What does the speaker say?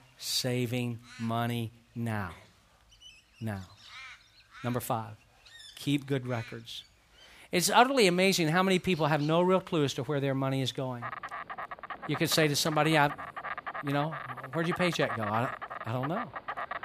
Saving money now. Now. Number five, keep good records. It's utterly amazing how many people have no real clue as to where their money is going. You could say to somebody, I, you know, where'd your paycheck go? I, I don't know.